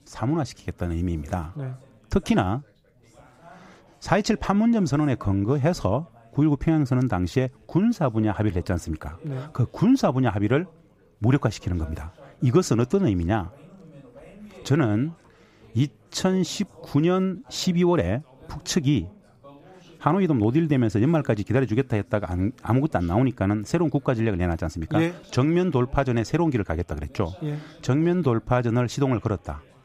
사문화시키겠다는 의미입니다 네. 특히나 (427) 판문점 선언에 근거해서 9.19 평양선은 당시에 군사 분야 합의를 했지 않습니까? 네. 그 군사 분야 합의를 무력화 시키는 겁니다. 이것은 어떤 의미냐? 저는 2019년 12월에 북측이 하노이도 노딜되면서 연말까지 기다려주겠다 했다가 안, 아무것도 안 나오니까는 새로운 국가 진략을 내놨지 않습니까? 네. 정면 돌파전에 새로운 길을 가겠다 그랬죠? 네. 정면 돌파전을 시동을 걸었다.